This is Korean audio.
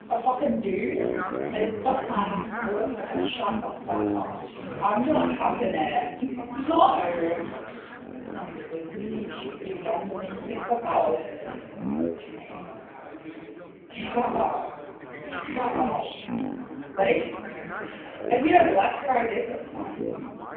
아 많은 분들이 이렇게 또 따뜻한 문자로 인사를 해주셔가지고 아 너무나 행복하고요. 또 제가 있어야 할곳아 가광 아 가광